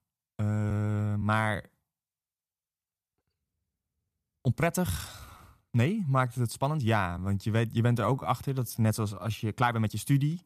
Uh, maar. Onprettig? Nee. Maakt het, het spannend? Ja. Want je weet, je bent er ook achter dat net zoals als je klaar bent met je studie